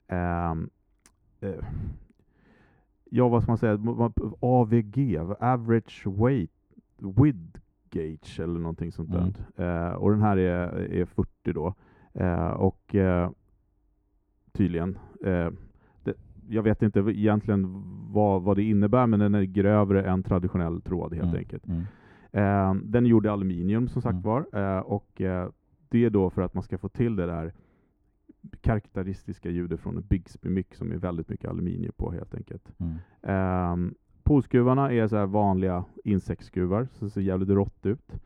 ja, vad ska man säga? AVG? Average weight? Width Gauge eller något sånt där. Mm. Eh, den här är, är 40 då. Uh, och, uh, tydligen uh, det, Jag vet inte egentligen vad, vad det innebär, men den är grövre än traditionell tråd. Den mm. är mm. uh, Den gjorde aluminium som mm. sagt var. Uh, och uh, Det är då för att man ska få till det där karaktäristiska ljudet från en bigsby mycket som är väldigt mycket aluminium på helt enkelt. Mm. Uh, Polskruvarna är så här vanliga insektskuvar så det ser jävligt rått ut.